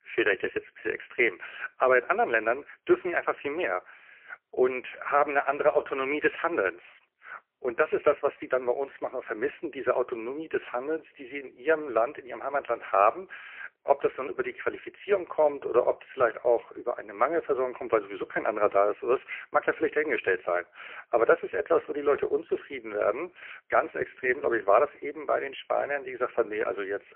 Arbeitskraft. ich das jetzt ein bisschen extrem. Aber in anderen Ländern dürfen die einfach viel mehr und haben eine andere Autonomie des Handelns. Und das ist das, was die dann bei uns manchmal vermissen, diese Autonomie des Handelns, die sie in ihrem Land, in ihrem Heimatland haben. Ob das nun über die Qualifizierung kommt oder ob das vielleicht auch über eine Mangelversorgung kommt, weil sowieso kein anderer da ist oder so, mag ja vielleicht dahingestellt sein. Aber das ist etwas, wo die Leute unzufrieden werden. Ganz extrem, glaube ich, war das eben bei den Spaniern, die gesagt haben, nee, also jetzt,